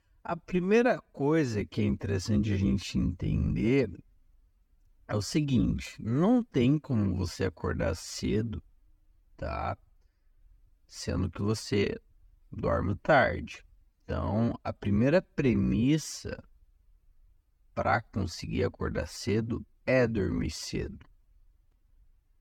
A primeira coisa que é interessante a gente entender é o seguinte: não tem como você acordar cedo, tá, sendo que você dorme tarde. Então, a primeira premissa para conseguir acordar cedo é dormir cedo